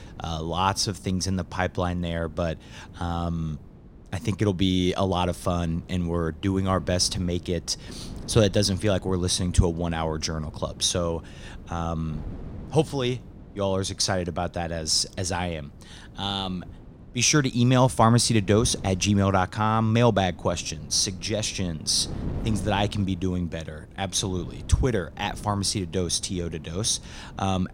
Uh, lots of things in the pipeline there, but um, I think it'll be a lot of fun, and we're doing our best to make it so that it doesn't feel like we're listening to a one-hour journal club. So um, hopefully. Y'all are as excited about that as, as I am. Um, be sure to email pharmacytodose at gmail.com. Mailbag questions, suggestions, things that I can be doing better. Absolutely. Twitter at pharmacytodose, to Um,